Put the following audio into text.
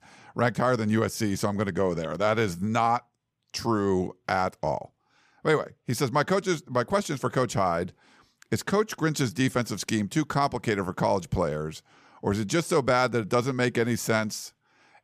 ranked higher than USC, so I'm going to go there. That is not true at all. Anyway, he says, my, my question is for Coach Hyde. Is Coach Grinch's defensive scheme too complicated for college players or is it just so bad that it doesn't make any sense